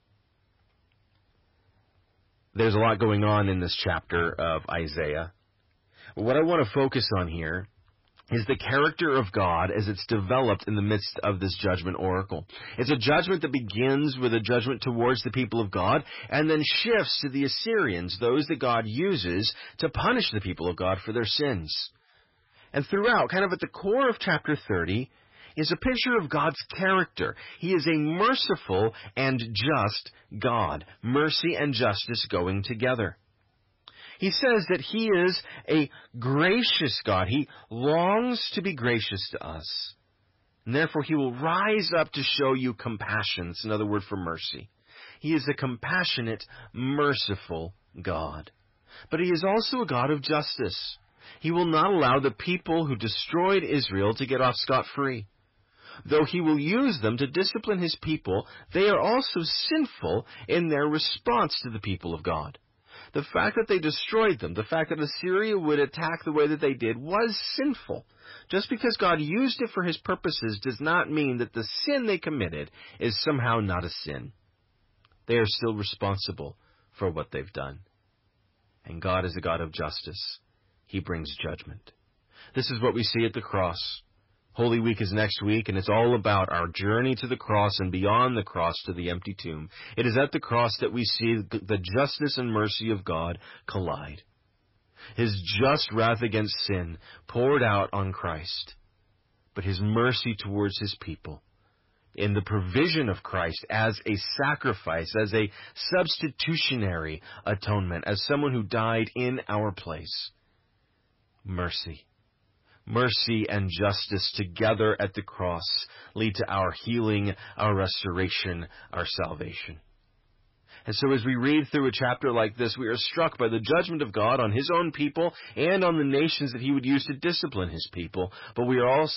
There's a lot going on in this chapter of Isaiah. What I want to focus on here. Is the character of God as it's developed in the midst of this judgment oracle? It's a judgment that begins with a judgment towards the people of God and then shifts to the Assyrians, those that God uses to punish the people of God for their sins. And throughout, kind of at the core of chapter 30, is a picture of God's character. He is a merciful and just God, mercy and justice going together. He says that he is a gracious God. He longs to be gracious to us. And therefore, he will rise up to show you compassion. That's another word for mercy. He is a compassionate, merciful God. But he is also a God of justice. He will not allow the people who destroyed Israel to get off scot free. Though he will use them to discipline his people, they are also sinful in their response to the people of God. The fact that they destroyed them, the fact that Assyria would attack the way that they did, was sinful. Just because God used it for his purposes does not mean that the sin they committed is somehow not a sin. They are still responsible for what they've done. And God is a God of justice, He brings judgment. This is what we see at the cross. Holy Week is next week, and it's all about our journey to the cross and beyond the cross to the empty tomb. It is at the cross that we see the justice and mercy of God collide. His just wrath against sin poured out on Christ, but his mercy towards his people in the provision of Christ as a sacrifice, as a substitutionary atonement, as someone who died in our place. Mercy. Mercy and justice together at the cross lead to our healing, our restoration, our salvation. And so, as we read through a chapter like this, we are struck by the judgment of God on his own people and on the nations that he would use to discipline his people. But we are